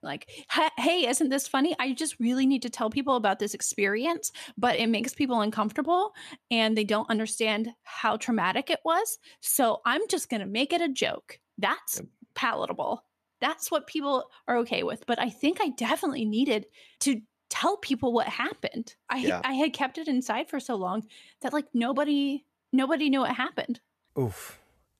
Like, ha- hey, isn't this funny? I just really need to tell people about this experience, but it makes people uncomfortable and they don't understand how traumatic it was. So I'm just going to make it a joke. That's yep. palatable. That's what people are okay with. But I think I definitely needed to. Tell people what happened. I, yeah. I had kept it inside for so long that like nobody nobody knew what happened. Oof.